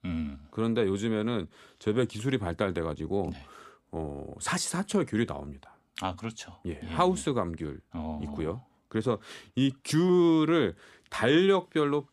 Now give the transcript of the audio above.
음. 그런데 요즘에는 재배 기술이 발달돼 가지고 네. 어, 사실 사철 귤이 나옵니다. 아, 그렇죠. 예. 음. 하우스 감귤 있고요. 어. 그래서 이 귤을 달력별로,